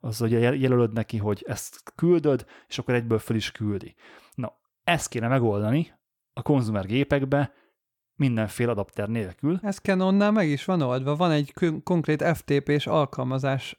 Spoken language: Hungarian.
az ugye jelölöd neki, hogy ezt küldöd, és akkor egyből fel is küldi. Na, ezt kéne megoldani a konzumer gépekbe, mindenféle adapter nélkül. Ez Canonnál meg is van oldva, van egy konkrét FTP-s alkalmazás